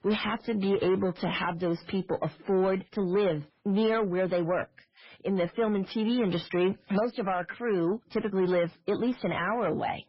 we have to be able to have those people afford to live near where they work. In the film and TV industry, most of our crew typically live at least an hour away